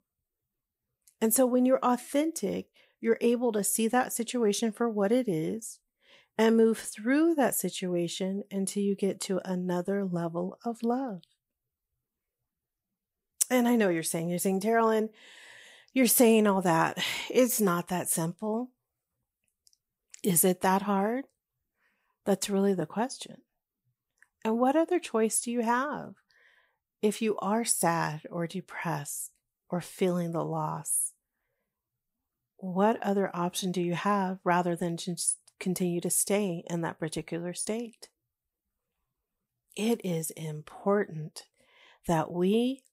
And so when you're authentic, you're able to see that situation for what it is and move through that situation until you get to another level of love and i know you're saying you're saying Daryl, and you're saying all that it's not that simple is it that hard that's really the question. and what other choice do you have if you are sad or depressed or feeling the loss what other option do you have rather than just. Continue to stay in that particular state. It is important that we